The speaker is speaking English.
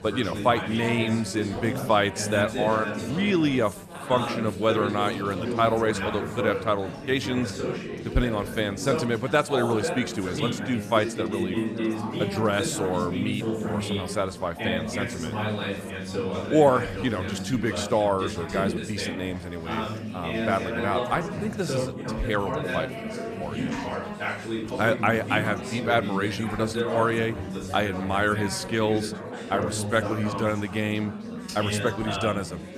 but you know fight names in big fights that aren't really a function of whether or not you're in the title race, although it could have title implications depending on fan sentiment. But that's what it really speaks to is let's do fights that really address or meet or somehow satisfy fan sentiment or you know just two big stars or guys with decent names anyway um battling it out i think this is a terrible fight for dustin poirier i i, I have deep admiration for dustin poirier i admire his skills i respect what he's done in the game i respect what he's done as a uh,